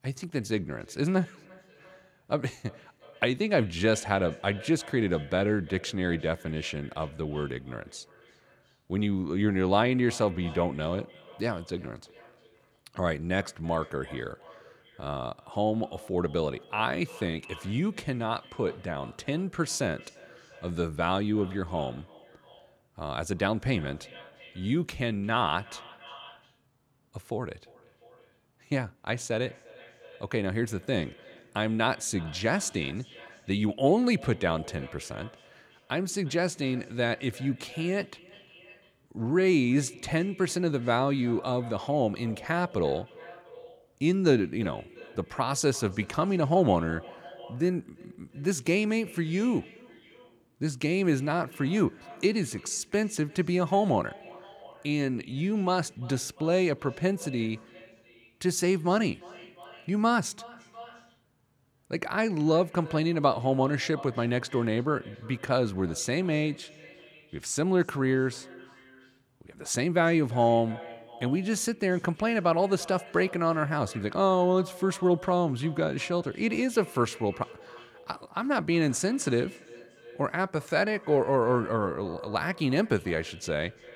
i think that's ignorance isn't it I, mean, I think i've just had a i just created a better dictionary definition of the word ignorance when you you're lying to yourself but you don't know it yeah it's ignorance all right next marker here uh, home affordability i think if you cannot put down 10 percent of the value of your home uh, as a down payment you cannot afford it. Yeah, I said it. Okay, now here's the thing. I'm not suggesting that you only put down 10%. I'm suggesting that if you can't raise 10% of the value of the home in capital in the, you know, the process of becoming a homeowner, then this game ain't for you. This game is not for you. It is expensive to be a homeowner and you must display a propensity to save money you must like i love complaining about home ownership with my next door neighbor because we're the same age we have similar careers we have the same value of home and we just sit there and complain about all the stuff breaking on our house and he's like oh well, it's first world problems you've got a shelter it is a first world problem i'm not being insensitive or apathetic or, or, or, or lacking empathy i should say